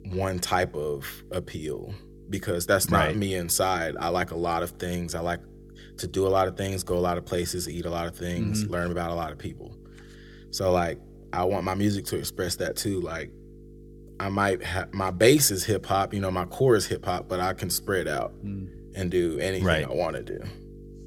one type of appeal because that's right. not me inside. I like a lot of things. I like to do a lot of things, go a lot of places, eat a lot of things, mm-hmm. learn about a lot of people. So, like, I want my music to express that too. Like, I might have my base is hip hop, you know, my core is hip hop, but I can spread out mm. and do anything right. I want to do.